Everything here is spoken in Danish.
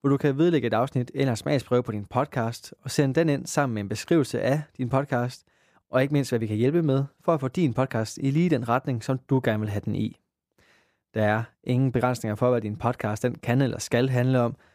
du kan vedlægge et afsnit eller smagsprøve på din podcast og sende den ind sammen med en beskrivelse af din podcast, og ikke mindst hvad vi kan hjælpe med for at få din podcast i lige den retning, som du gerne vil have den i. Der er ingen begrænsninger for, hvad din podcast den kan eller skal handle om,